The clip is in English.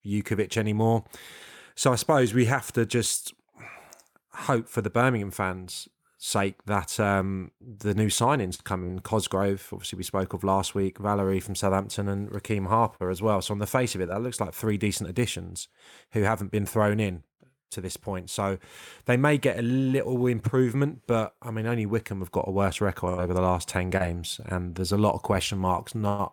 Jukovic anymore. So I suppose we have to just hope for the Birmingham fans. Sake that um, the new signings coming, in Cosgrove, obviously, we spoke of last week, Valerie from Southampton, and Raheem Harper as well. So, on the face of it, that looks like three decent additions who haven't been thrown in to this point. So, they may get a little improvement, but I mean, only Wickham have got a worse record over the last 10 games. And there's a lot of question marks not